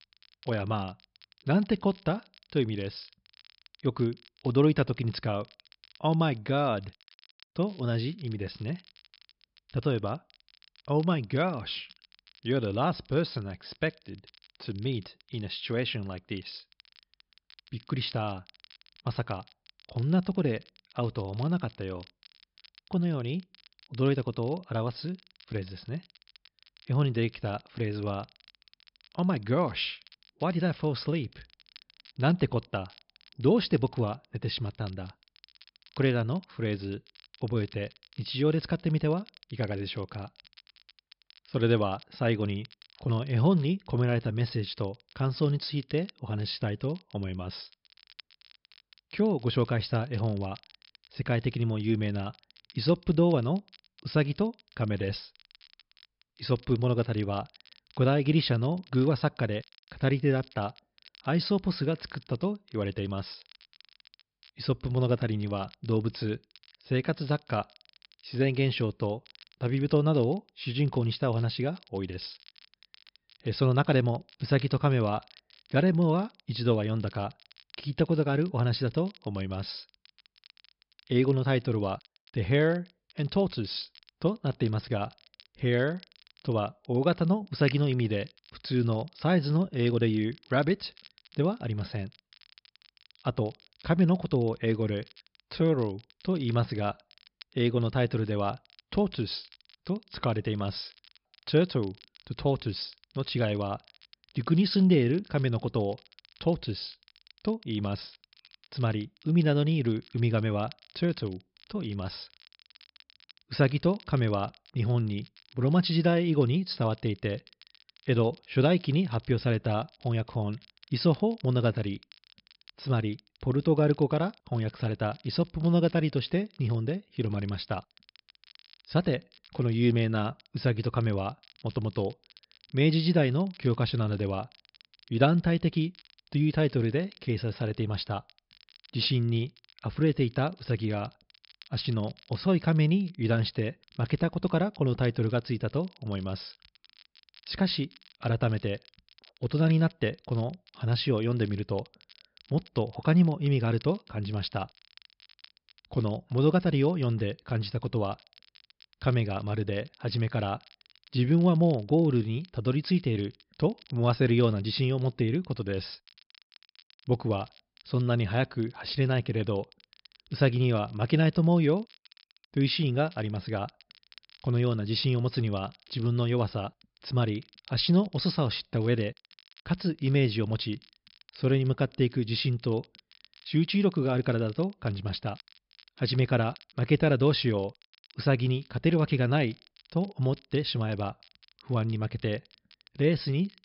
おやまあ、なんてこったという意味です。よく驚いたときに使う、oh、my God! と同じ意味ですね。例えばびっくりしたまさかこんなとこで会うとは思わなかったよこのように驚いたことを表すフレーズですね絵本に出てきたフレーズは、oh、my gosh, why did I fall asleep? なんてこったどうして僕は寝てしまったんだこれらのフレーズ覚えて日常で使ってみてはいかがでしょうかそれでは最後にこの絵本に込められたメッセージと感想についてお話ししたいと思います。今日ご紹介した絵本は世界的にも有名なイソップ童話のウサギとカメです。イソップ物語は古代ギリシャの偶話作家で語り手だったアイソーポスが作ったと言われています。イソップ物語には動物、生活雑貨、自然現象と旅人などを主人公にしたお話が多いです。その中でも、ウサギとカメは、誰もが一度は読んだか、聞いたことがあるお話だと思います。英語のタイトルは、the hare and tortoise となっていますが、hair とは大型のウサギの意味で、普通のサイズの英語で言う rabbit ではありません。あと、カメのことを英語で turtle と言いますが、英語のタイトルでは、トーゥトトートルとトーツスの違いは、陸に住んでいるカメのことをトーツスと言います。つまり、海などにいるウミガメはトゥートルと言います。ウサギとカメは日本に室町時代以後に伝わっていて、江戸初代期に発表された翻訳本、イソホ物語、つまりポルトガル語から翻訳されたイソップ物語として日本で広まりました。さて、この有名なうさぎと亀はもともと明治時代の教科書なのでは油断大敵というタイトルで掲載されていました。地震に溢れていたうさぎが足の遅い亀に油断して負けたことからこのタイトルがついたと思います。しかし、改めて大人になってこの話を読んでみるともっと他にも意味があると感じました。この物語を読んで感じたことは亀がまるで初めから自分はもうゴールにたどり着いていると思わせるような自信を持っていることです。僕はそんなに速く走れないけれど、ウサギには負けないと思うよというシーンがありますが、このような自信を持つには自分の弱さ、つまり足の遅さを知った上で、かつイメージを持ち、それに向かっていく自信と集中力があるからだと感じました。初めから負けたらどうしよう。ウサギに勝てるわけがないと思ってしまえば、不安に負けて、レースに